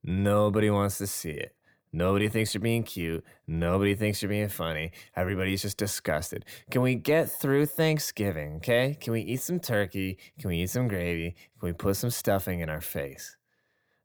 nobody wants to see it. Nobody thinks you're being cute. Nobody thinks you're being funny. Everybody's just disgusted. Can we get through Thanksgiving? Okay. Can we eat some turkey? Can we eat some gravy? Can we put some stuffing in our face?